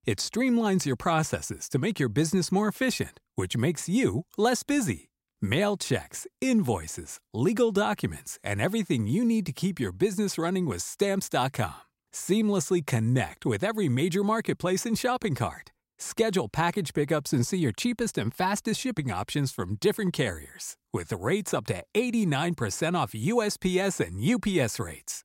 It streamlines your processes to make your business more efficient, which makes you less busy. Mail checks, invoices, legal documents, and everything you need to keep your business running with Stamps.com seamlessly connect with every major marketplace and shopping cart. Schedule package pickups and see your cheapest and fastest shipping options from different carriers. With rates up to 89% off USPS and UPS rates.